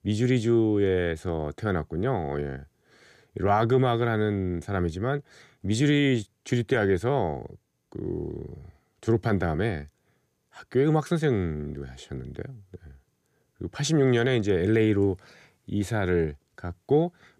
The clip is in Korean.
미주리주에서 태어났군요. 예. 락 음악을 하는 사람이지만 미주리 주립 대학에서 그, 졸업한 다음에 학교의 음악 선생도 하셨는데, 요 예. 86년에 이제 LA로 이사를 갖고